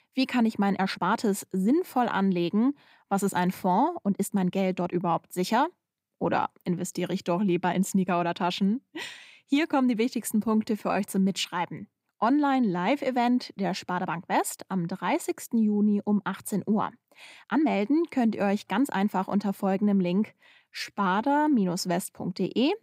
wie kann ich mein Erspartes sinnvoll anlegen? Was ist ein Fonds und ist mein Geld dort überhaupt sicher? Oder investiere ich doch lieber in Sneaker oder Taschen? Hier kommen die wichtigsten Punkte für euch zum Mitschreiben. Online-Live-Event der Sparda Bank West am 30. Juni um 18 Uhr. Anmelden könnt ihr euch ganz einfach unter folgendem Link sparda-west.de